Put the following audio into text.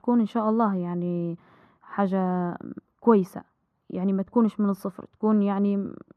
ان شاء الله يعني حاجه كويسه يعني ما تكونش من الصفر تكون يعني